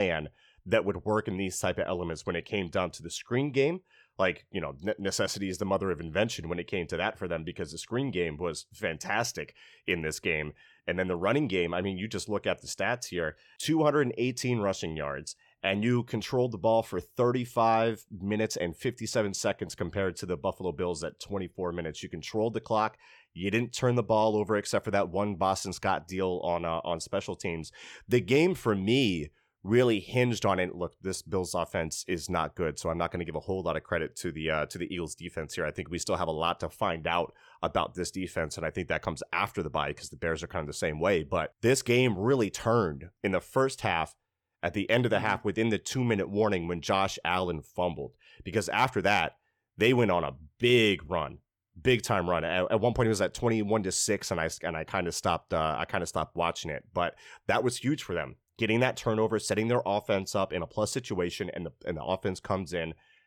that would work in these type of elements when it came down to the screen game like you know necessity is the mother of invention when it came to that for them because the screen game was fantastic in this game and then the running game i mean you just look at the stats here 218 rushing yards and you controlled the ball for 35 minutes and 57 seconds compared to the buffalo bills at 24 minutes you controlled the clock you didn't turn the ball over except for that one boston scott deal on uh, on special teams the game for me really hinged on it look this bill's offense is not good so i'm not going to give a whole lot of credit to the uh to the eagles defense here i think we still have a lot to find out about this defense and i think that comes after the bye because the bears are kind of the same way but this game really turned in the first half at the end of the half within the two minute warning when josh allen fumbled because after that they went on a big run big time run at, at one point it was at 21 to 6 and i and i kind of stopped uh i kind of stopped watching it but that was huge for them Getting that turnover, setting their offense up in a plus situation, and the, and the offense comes in